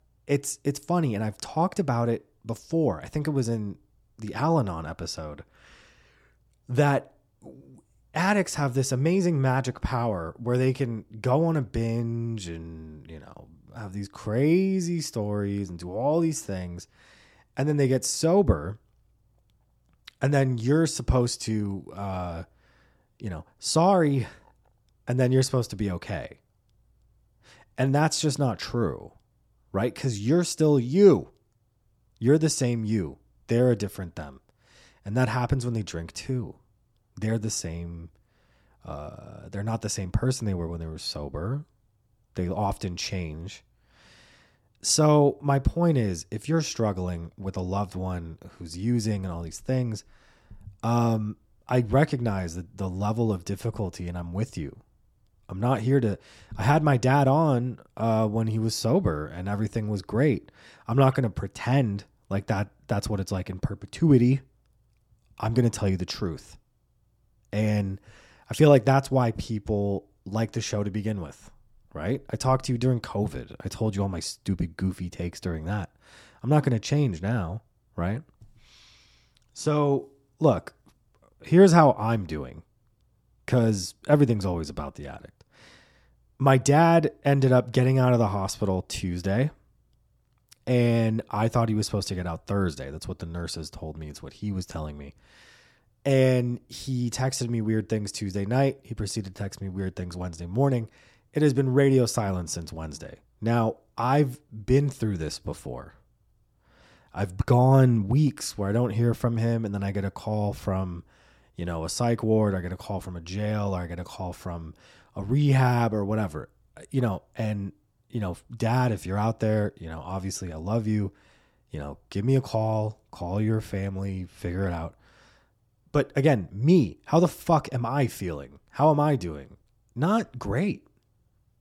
it's it's funny and I've talked about it before. I think it was in the Alanon episode that addicts have this amazing magic power where they can go on a binge and you know have these crazy stories and do all these things and then they get sober and then you're supposed to uh you know sorry and then you're supposed to be okay and that's just not true right because you're still you you're the same you they're a different them and that happens when they drink too they're the same uh, they're not the same person they were when they were sober they often change so my point is if you're struggling with a loved one who's using and all these things um I recognize the, the level of difficulty and I'm with you. I'm not here to. I had my dad on uh, when he was sober and everything was great. I'm not going to pretend like that. That's what it's like in perpetuity. I'm going to tell you the truth. And I feel like that's why people like the show to begin with, right? I talked to you during COVID. I told you all my stupid, goofy takes during that. I'm not going to change now, right? So, look. Here's how I'm doing because everything's always about the addict. My dad ended up getting out of the hospital Tuesday, and I thought he was supposed to get out Thursday. That's what the nurses told me. It's what he was telling me. And he texted me weird things Tuesday night. He proceeded to text me weird things Wednesday morning. It has been radio silence since Wednesday. Now, I've been through this before. I've gone weeks where I don't hear from him, and then I get a call from you know, a psych ward. Or I get a call from a jail, or I get a call from a rehab, or whatever. You know, and you know, Dad, if you're out there, you know, obviously, I love you. You know, give me a call. Call your family. Figure it out. But again, me, how the fuck am I feeling? How am I doing? Not great.